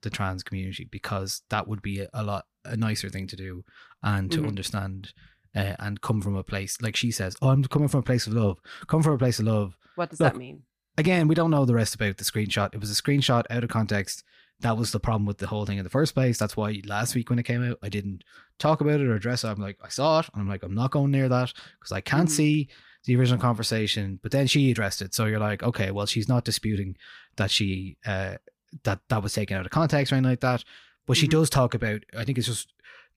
the trans community because that would be a lot a nicer thing to do and to mm-hmm. understand uh, and come from a place like she says oh, I'm coming from a place of love come from a place of love What does Look, that mean Again we don't know the rest about the screenshot it was a screenshot out of context that was the problem with the whole thing in the first place. That's why last week when it came out, I didn't talk about it or address it. I'm like, I saw it, and I'm like, I'm not going near that because I can't mm-hmm. see the original conversation. But then she addressed it, so you're like, okay, well, she's not disputing that she uh, that that was taken out of context or anything like that. But she mm-hmm. does talk about, I think it's just